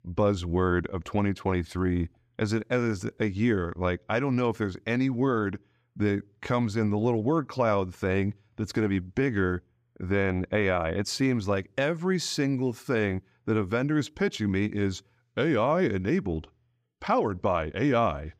buzzword of twenty twenty-three as it as a year. Like, I don't know if there's any word that comes in the little word cloud thing that's gonna be bigger than AI. It seems like every single thing that a vendor is pitching me is AI enabled, powered by AI.